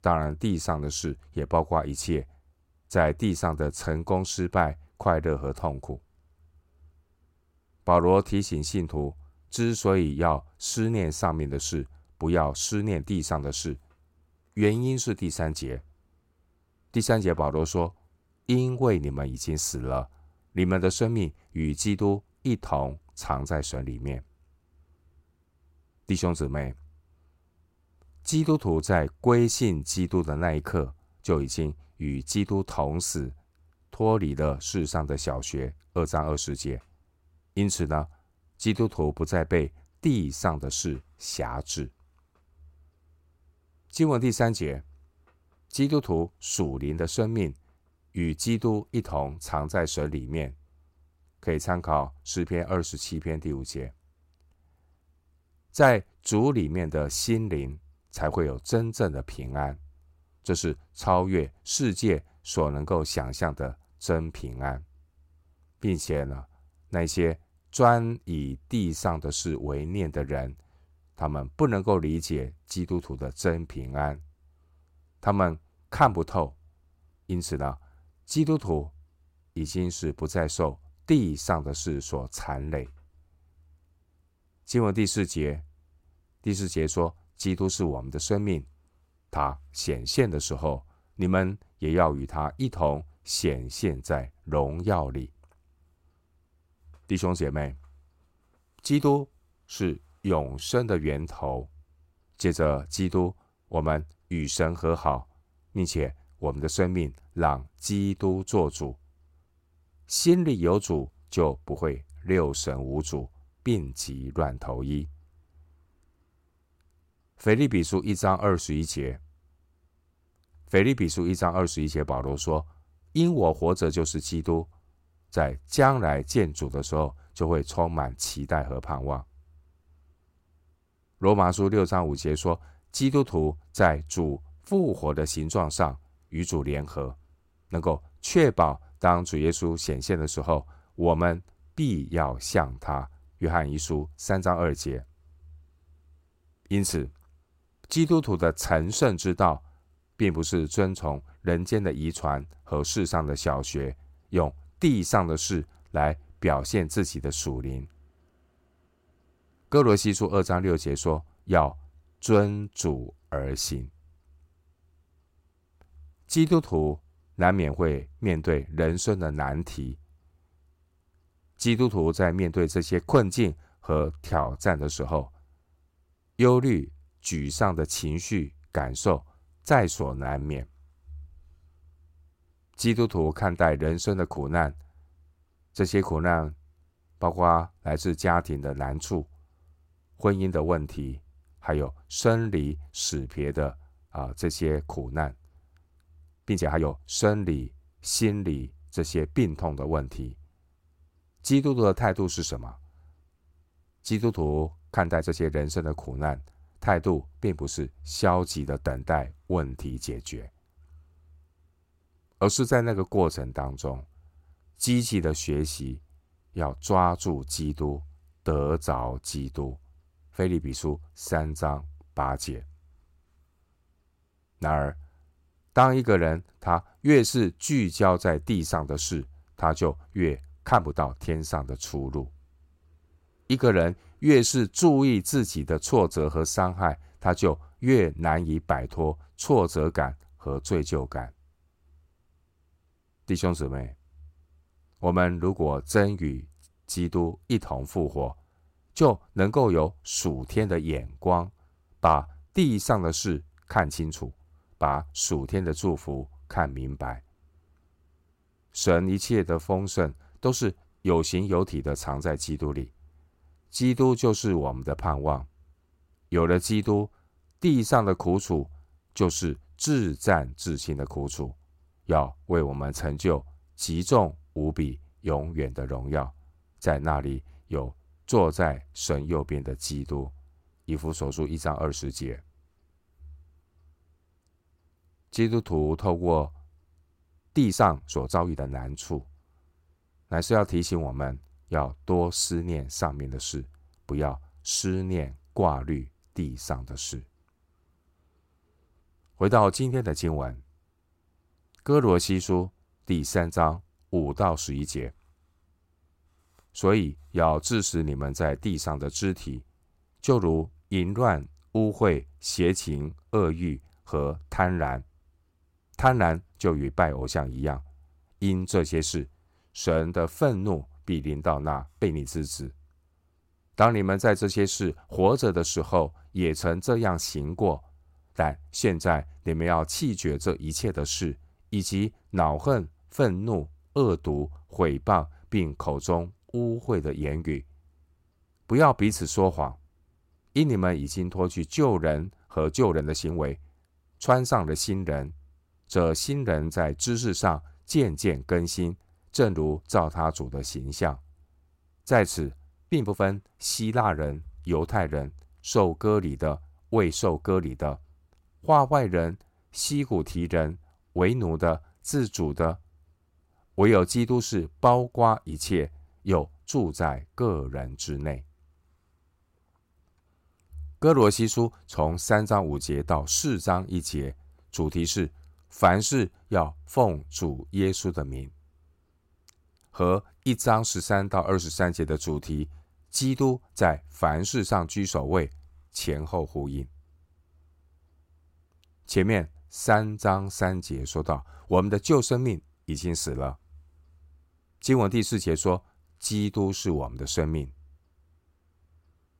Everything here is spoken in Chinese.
当然地上的事也包括一切，在地上的成功、失败、快乐和痛苦。保罗提醒信徒，之所以要思念上面的事，不要思念地上的事，原因是第三节。第三节保罗说：“因为你们已经死了。”你们的生命与基督一同藏在神里面，弟兄姊妹。基督徒在归信基督的那一刻，就已经与基督同死，脱离了世上的小学二章二十节。因此呢，基督徒不再被地上的事辖制。经文第三节，基督徒属灵的生命。与基督一同藏在神里面，可以参考诗篇二十七篇第五节。在主里面的心灵，才会有真正的平安，这是超越世界所能够想象的真平安。并且呢，那些专以地上的事为念的人，他们不能够理解基督徒的真平安，他们看不透，因此呢。基督徒已经是不再受地上的事所残累。经文第四节，第四节说：“基督是我们的生命，他显现的时候，你们也要与他一同显现在荣耀里。”弟兄姐妹，基督是永生的源头。借着基督，我们与神和好，并且。我们的生命让基督做主，心里有主，就不会六神无主、病急乱投医。腓利比书一章二十一节，腓利比书一章二十一节，保罗说：“因我活着就是基督，在将来见主的时候，就会充满期待和盼望。”罗马书六章五节说：“基督徒在主复活的形状上。”与主联合，能够确保当主耶稣显现的时候，我们必要向他。约翰一书三章二节。因此，基督徒的成圣之道，并不是遵从人间的遗传和世上的小学，用地上的事来表现自己的属灵。哥罗西书二章六节说，要遵主而行。基督徒难免会面对人生的难题。基督徒在面对这些困境和挑战的时候，忧虑、沮丧的情绪感受在所难免。基督徒看待人生的苦难，这些苦难包括来自家庭的难处、婚姻的问题，还有生离死别的啊、呃、这些苦难。并且还有生理、心理这些病痛的问题，基督徒的态度是什么？基督徒看待这些人生的苦难态度，并不是消极的等待问题解决，而是在那个过程当中积极的学习，要抓住基督，得着基督。菲利比书三章八节。然而。当一个人他越是聚焦在地上的事，他就越看不到天上的出路。一个人越是注意自己的挫折和伤害，他就越难以摆脱挫折感和罪疚感。弟兄姊妹，我们如果真与基督一同复活，就能够有数天的眼光，把地上的事看清楚。把属天的祝福看明白，神一切的丰盛都是有形有体的，藏在基督里。基督就是我们的盼望。有了基督，地上的苦楚就是自赞自清的苦楚，要为我们成就极重无比永远的荣耀。在那里有坐在神右边的基督，以弗所述一章二十节。基督徒透过地上所遭遇的难处，乃是要提醒我们，要多思念上面的事，不要思念挂虑地上的事。回到今天的经文，《哥罗西书》第三章五到十一节，所以要致使你们在地上的肢体，就如淫乱、污秽、邪情、恶欲。和贪婪，贪婪就与拜偶像一样。因这些事，神的愤怒必临到那被你制止。当你们在这些事活着的时候，也曾这样行过，但现在你们要弃绝这一切的事，以及恼恨、愤怒、恶毒、毁谤，并口中污秽的言语。不要彼此说谎，因你们已经脱去救人和救人的行为。穿上的新人，则新人在知识上渐渐更新，正如造他主的形象，在此并不分希腊人、犹太人、受割礼的、未受割礼的、化外人、西古提人、为奴的、自主的，唯有基督是包括一切，又住在个人之内。哥罗西书从三章五节到四章一节，主题是凡事要奉主耶稣的名；和一章十三到二十三节的主题“基督在凡事上居首位”前后呼应。前面三章三节说到我们的旧生命已经死了，经文第四节说基督是我们的生命。